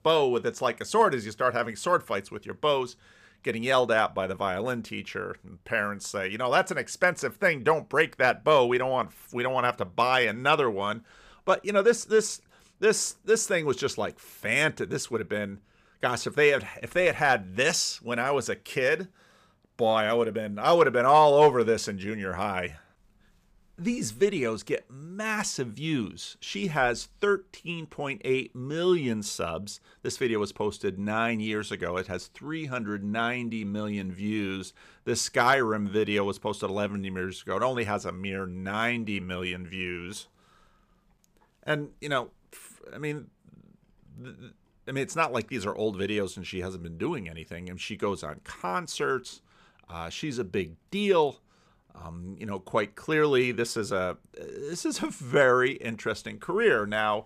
bow that's like a sword, is you start having sword fights with your bows, getting yelled at by the violin teacher. And Parents say, you know, that's an expensive thing. Don't break that bow. We don't want we don't want to have to buy another one. But you know, this this this this thing was just like fanta. This would have been. Gosh, if they had if they had, had this when I was a kid, boy, I would have been I would have been all over this in junior high. These videos get massive views. She has thirteen point eight million subs. This video was posted nine years ago. It has three hundred ninety million views. This Skyrim video was posted eleven years ago. It only has a mere ninety million views. And you know, I mean. Th- I mean, it's not like these are old videos, and she hasn't been doing anything. I and mean, she goes on concerts; uh, she's a big deal. Um, you know, quite clearly, this is, a, this is a very interesting career. Now,